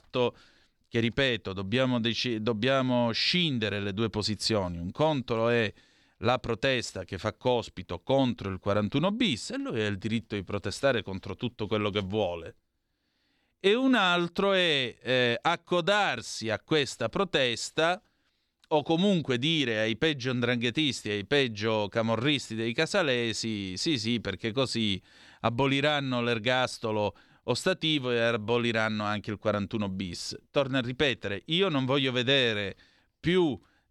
che, ripeto, dobbiamo dobbiamo scindere le due posizioni: un contro è la protesta che fa Cospito contro il 41 bis, e lui ha il diritto di protestare contro tutto quello che vuole. E un altro è eh, accodarsi a questa protesta o comunque dire ai peggio andranghetisti, ai peggio camorristi dei Casalesi, sì, sì, perché così aboliranno l'ergastolo ostativo e aboliranno anche il 41 bis. Torna a ripetere, io non voglio vedere più